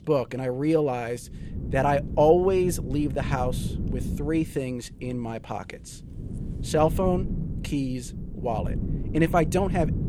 book, and I realized that I always leave the house with three things in my pockets: cell phone, keys. Wallet. And if I don't have